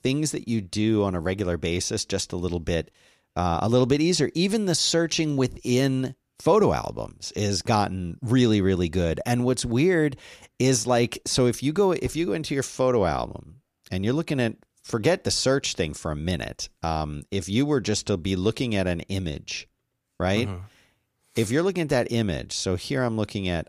things that you do on a regular basis just a little bit. Uh, a little bit easier even the searching within photo albums has gotten really really good and what's weird is like so if you go if you go into your photo album and you're looking at forget the search thing for a minute um if you were just to be looking at an image right uh-huh. if you're looking at that image so here i'm looking at